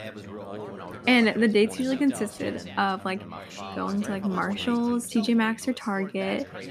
And the dates usually consisted of like going to like Marshall's, TJ Maxx, or Target,